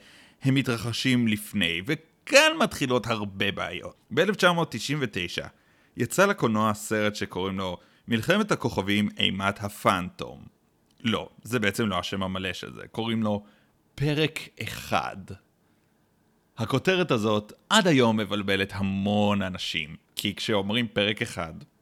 הם מתרחשים לפני, וכאן מתחילות הרבה בעיות. ב-1999 יצא לקולנוע סרט שקוראים לו מלחמת הכוכבים אימת הפאנטום. לא, זה בעצם לא השם המלא של זה, קוראים לו פרק אחד הכותרת הזאת עד היום מבלבלת המון אנשים, כי כשאומרים פרק אחד